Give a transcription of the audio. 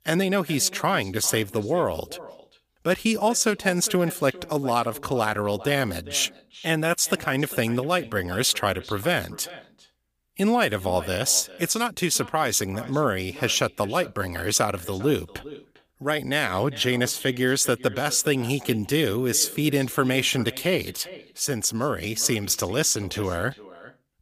and they know he's trying to save the world. But he also tends to inflict a lot of collateral damage, and that's the kind of thing the Lightbringers try to prevent. In light of all this, it's not too surprising that Murray has shut the Lightbringers out of the loop. Right now, Janus figures that the best thing he can do is feed information to Kate, since Murray seems to listen to her.